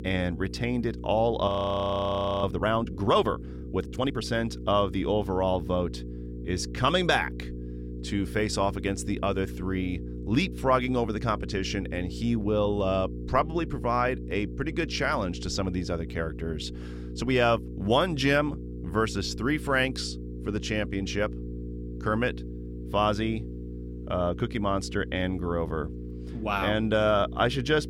and retained it all of the round. Grover with 20% of the overall vote is coming back. To face off against the other three, leapfrogging over the competition, and he will uh, probably provide a pretty good challenge to some of these other characters. So we have one Jim versus three Franks for the championship: Kermit, Fozzie, uh, Cookie Monster, and Grover. Wow! And uh, I should just